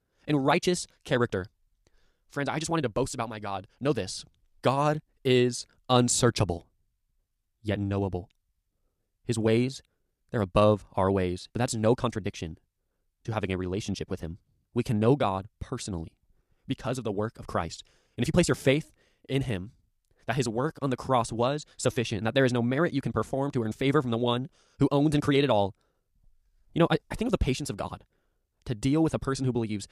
and righteous character. Friends, I just wanted to boast about my God. Know this God is unsearchable, yet knowable. His ways, they're above our ways. But that's no contradiction to having a relationship with him. We can know God personally because of the work of Christ. And if you place your faith in Him, that His work on the cross was sufficient, and that there is no merit you can perform to earn favor from the one who owns and created all, you know, I, I think of the patience of God to deal with a person who believes